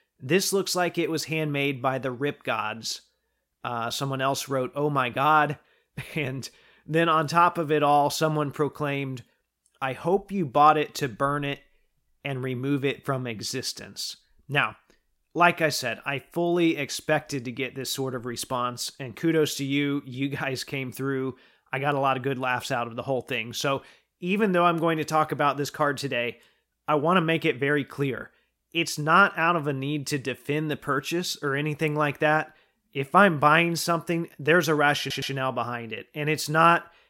this looks like it was handmade by the rip gods uh, someone else wrote oh my god and then, on top of it all, someone proclaimed, I hope you bought it to burn it and remove it from existence. Now, like I said, I fully expected to get this sort of response, and kudos to you. You guys came through. I got a lot of good laughs out of the whole thing. So, even though I'm going to talk about this card today, I want to make it very clear. It's not out of a need to defend the purchase or anything like that. If I'm buying something, there's a rationale behind it, and it's not